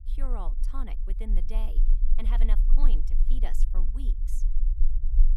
cure all tonic within the day and have enough coin to feed us for weeks.